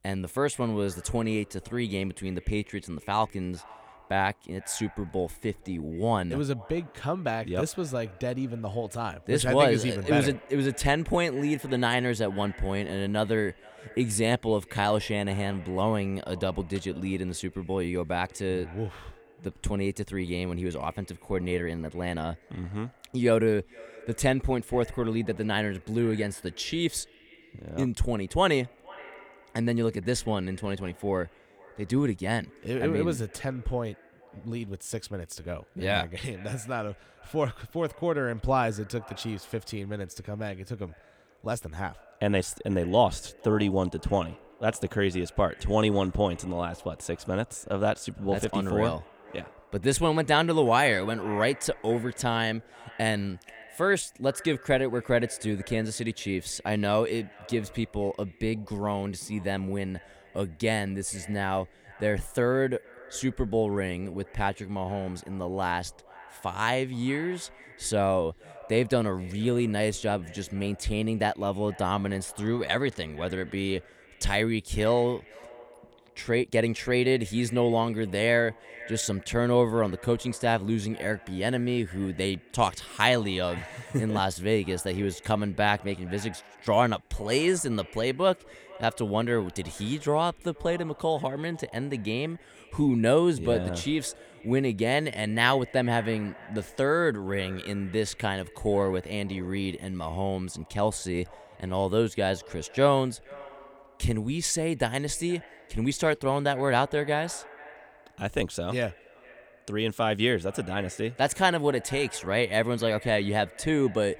and the first one was the 28 to 3 game between the patriots and the falcons back at super bowl 51 it was a big comeback yep. this was like dead even the whole time this was even it was, a, it was a 10 point lead for the niners at one point and another example of kyle shanahan blowing a double digit lead in the super bowl you go back to Oof. the 28 to 3 game when he was offensive coordinator in atlanta mm-hmm. you go to the 10 point fourth quarter lead that the niners blew against the chiefs yep. in 2020 and then you look at this one in 2024 they do it again. It, I mean, it was a ten-point lead with six minutes to go. Yeah, in that game. That's not a four, fourth quarter implies it took the Chiefs fifteen minutes to come back. It took them less than half. And they and they lost thirty-one to twenty. That's the craziest part. Twenty-one points in the last what six minutes of that Super Bowl That's fifty-four. Unreal. Yeah, but this one went down to the wire. It went right to overtime. And first, let's give credit where credit's due. The Kansas City Chiefs. I know it gives people a big groan to see them win. Again, this is now their third Super Bowl ring with Patrick Mahomes in the last five years. So they've done a really nice job of just maintaining that level of dominance through everything, whether it be Tyreek Hill tra- getting traded. He's no longer there. Just some turnover on the coaching staff, losing Eric Bieniemy, who they talked highly of in Las Vegas, that he was coming back, making visits, drawing up plays in the playbook. I have to wonder, did he draw up the play to McCall Hartman to end the game? Who knows? But yeah. the Chiefs win again. And now, with them having the third ring in this kind of core with Andy Reid and Mahomes and Kelsey and all those guys, Chris Jones, can we say dynasty? Can we start throwing that word out there, guys? I think so. Yeah. Three and five years. That's a dynasty. That's kind of what it takes, right? Everyone's like, okay, you have two, but